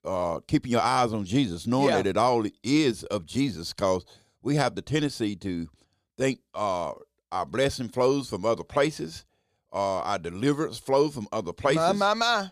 uh, keeping your eyes on Jesus, knowing yeah. that it all is of Jesus, because we have the tendency to think uh, our blessing flows from other places, uh, our deliverance flows from other places. My, my, my!